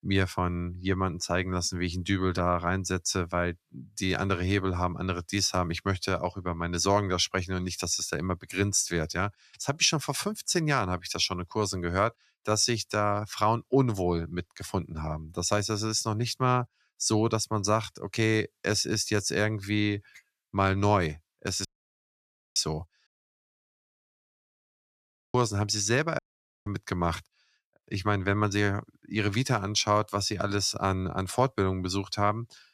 Mir von jemandem zeigen lassen, wie ich einen Dübel da reinsetze, weil die andere Hebel haben, andere dies haben. Ich möchte auch über meine Sorgen da sprechen und nicht, dass es da immer begrenzt wird. Ja, das habe ich schon vor 15 Jahren habe ich das schon in Kursen gehört, dass sich da Frauen unwohl mitgefunden haben. Das heißt, es ist noch nicht mal so, dass man sagt, okay, es ist jetzt irgendwie mal neu. Es ist ich, so. Kursen, haben Sie selber Erfahrung damit gemacht? Ich meine, wenn man sich ihre Vita anschaut, was sie alles an, an Fortbildungen besucht haben,